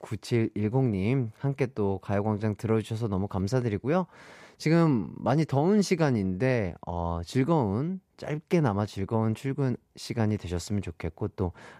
9710님 함께 또 가요광장 들어주셔서 너무 감사드리고요. 지금 많이 더운 시간인데, 어, 즐거운 짧게 나마 즐거운 출근 시간이 되셨으면 좋겠고 또